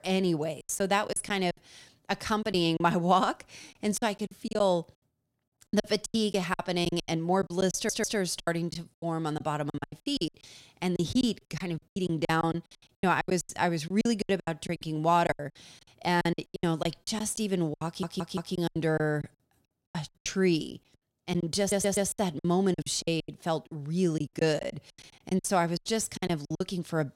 anyway. So that was kind of accompanying my walk, and so I could feel. The fatigue happening, and more blisters starting to form on the bottom of my feet, and the heat kind of beating down. You know, I was I was really good about drinking water, and you know, like just even walking under a tree, and just that moment of shade felt really good. And so I was just kind of looking for a